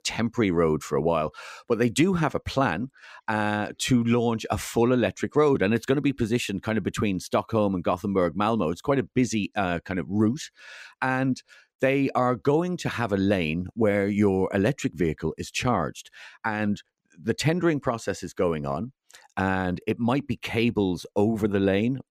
temporary road for a while, but they do have a plan uh, to launch a full electric road. And it's going to be positioned kind of between Stockholm and Gothenburg, Malmo. It's quite a busy uh, kind of route. And they are going to have a lane where your electric vehicle is charged. And the tendering process is going on. And it might be cables over the lane,